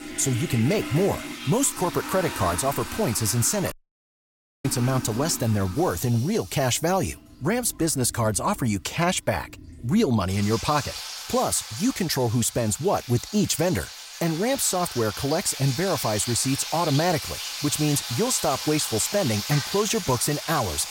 so you can make more most corporate credit cards offer points as incentives points amount to less than their worth in real cash value ramp's business cards offer you cash back real money in your pocket plus you control who spends what with each vendor and RAMP software collects and verifies receipts automatically, which means you'll stop wasteful spending and close your books in hours